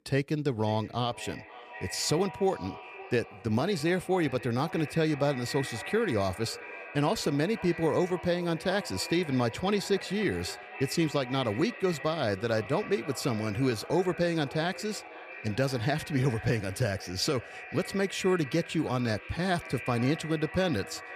taken the wrong option. It's so important. That the money's there for you, but they're not going to tell you about it in the Social Security office. And also, many people are overpaying on taxes. Steve, in my 26 years, it seems like not a week goes by that I don't meet with someone who is overpaying on taxes and doesn't have to be overpaying on taxes. So let's make sure to get you on that path to financial independence